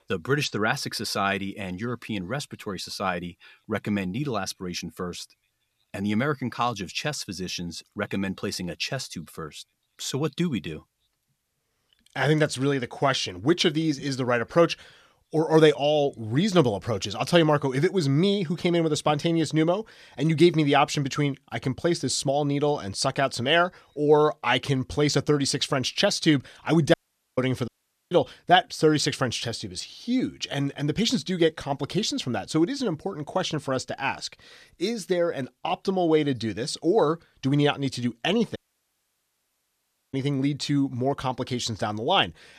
The British Thoracic Society and European Respiratory Society recommend needle aspiration first, and the American College of Chest Physicians recommend placing a chest tube first. So what do we do? I think that's really the question. Which of these is the right approach? Or are they all reasonable approaches? I'll tell you, Marco. If it was me who came in with a spontaneous pneumo, and you gave me the option between I can place this small needle and suck out some air, or I can place a thirty-six French chest tube, I would definitely voting for the needle. That thirty-six French chest tube is huge, and and the patients do get complications from that. So it is an important question for us to ask: Is there an optimal way to do this, or? Do we not need to do anything? anything lead to more complications down the line?